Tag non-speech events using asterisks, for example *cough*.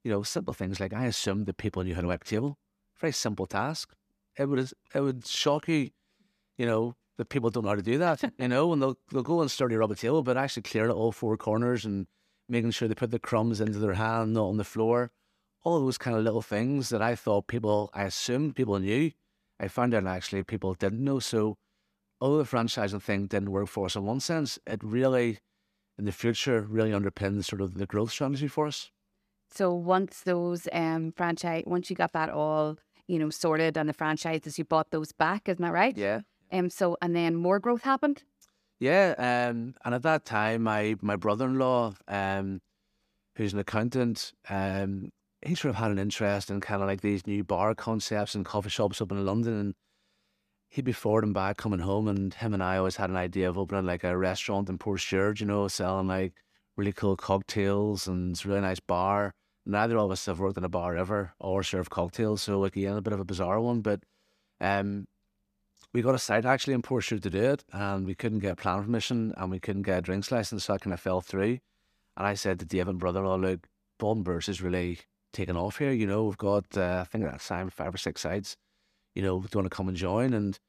you know, simple things like I assumed that people knew how to wipe a table. Very simple task. It would, it would shock you, you know, that people don't know how to do that, *laughs* you know, and they'll, they'll go and sturdy rub a table, but actually clear it all four corners and making sure they put the crumbs into their hand, not on the floor. All those kind of little things that I thought people, I assumed people knew. I found out actually people didn't know. So, although the franchising thing didn't work for us in one sense, it really, in the future, really underpins sort of the growth strategy for us. So once those um, franchise, once you got that all, you know, sorted, and the franchises you bought those back, isn't that right? Yeah. Um, so and then more growth happened. Yeah. Um, and at that time, my my brother in law, um, who's an accountant, um, he sort of had an interest in kind of like these new bar concepts and coffee shops up in London, and he'd be forwarding back coming home, and him and I always had an idea of opening like a restaurant in Port shared, you know, selling like really cool cocktails and a really nice bar. Neither of us have worked in a bar ever, or served cocktails, so again a bit of a bizarre one. But um, we got a site actually in sure to do it, and we couldn't get a plan permission, and we couldn't get a drinks license, so that kind of fell through. And I said to the Evan brother, "Oh, look, bond burst is really taking off here. You know, we've got uh, I think at that time five or six sites, you know, doing to come and join." And